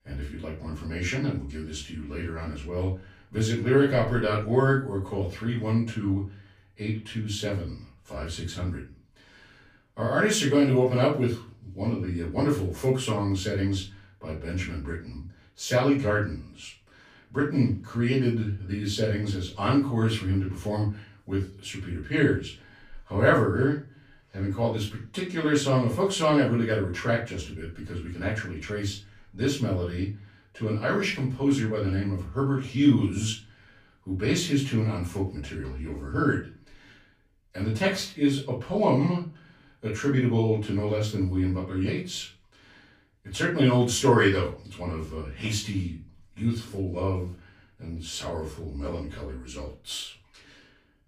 And if you'd like more information, and we'll give this to you later on as well, visit lyricopera.org or call 312 827 5600. Our artists are going to open up with one of the wonderful folk song settings by Benjamin Britten, Sally Gardens. Britain created these settings as encores for him to perform with Sir Peter Pears. However, having called this particular song a folk song, I've really got to retract just a bit because we can actually trace this melody to an Irish composer by the name of Herbert Hughes who based his tune on folk material he overheard. And the text is a poem attributable to no less than William Butler Yeats. It's certainly an old story, though. It's one of uh, hasty. Youthful love and sorrowful, melancholy results.